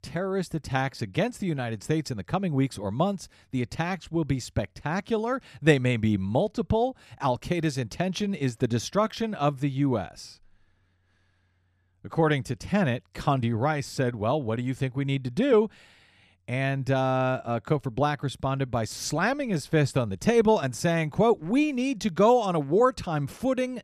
terrorist attacks against the United States in the coming weeks or months. The attacks will be spectacular. They may be multiple. Al-Qaeda's intention is the destruction of the U.S. According to Tenet, Condi Rice said, well, what do you think we need to do? and kofi uh, uh, black responded by slamming his fist on the table and saying quote we need to go on a wartime footing